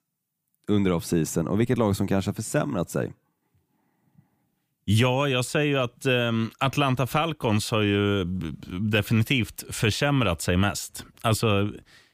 under off-season och vilket lag som kanske har försämrat sig? Ja, jag säger ju att um, Atlanta Falcons har ju b- b- definitivt försämrat sig mest. Alltså,